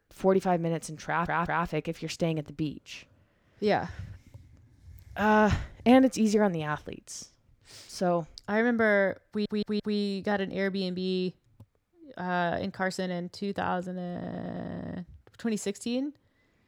45 minutes in traffic if you're staying at the beach. Yeah. Uh, and it's easier on the athletes. So I remember we got an Airbnb uh, in Carson in 2000, uh,